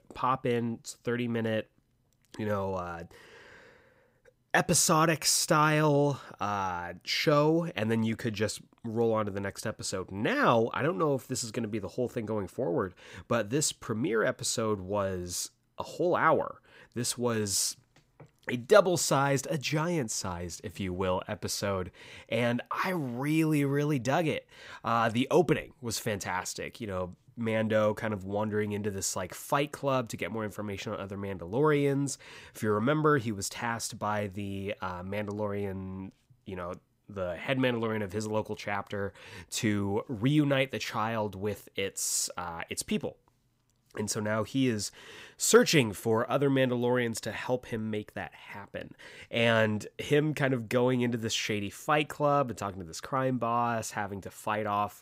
pop in it's a 30 minute you know uh Episodic style uh, show, and then you could just roll on to the next episode. Now, I don't know if this is going to be the whole thing going forward, but this premiere episode was a whole hour. This was a double sized, a giant sized, if you will, episode, and I really, really dug it. Uh, The opening was fantastic. You know, mando kind of wandering into this like fight club to get more information on other mandalorians if you remember he was tasked by the uh mandalorian you know the head mandalorian of his local chapter to reunite the child with its uh its people and so now he is searching for other mandalorians to help him make that happen and him kind of going into this shady fight club and talking to this crime boss having to fight off